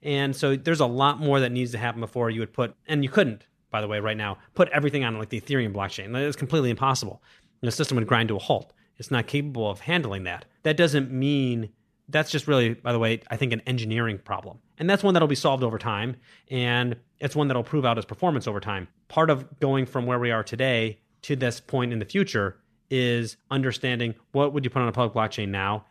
And so there's a lot more that needs to happen before you would put, and you couldn't, by the way, right now, put everything on like the Ethereum blockchain. It's completely impossible. And the system would grind to a halt. It's not capable of handling that. That doesn't mean, that's just really, by the way, I think an engineering problem. And that's one that'll be solved over time. And it's one that'll prove out its performance over time. Part of going from where we are today to this point in the future is understanding what would you put on a public blockchain now